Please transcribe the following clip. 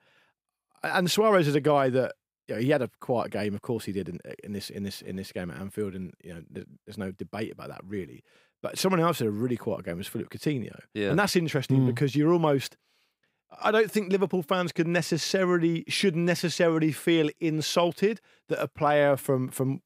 and Suarez is a guy that you know he had a quiet game. Of course, he did in, in this in this in this game at Anfield, and you know, there's no debate about that really. But someone else had a really quiet game was Philip Coutinho, yeah. and that's interesting mm. because you're almost. I don't think Liverpool fans could necessarily should necessarily feel insulted that a player from, from